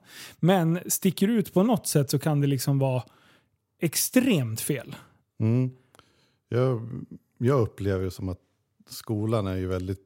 Men sticker ut på något sätt så kan det liksom vara extremt fel. Mm. Jag, jag upplever det som att Skolan är ju väldigt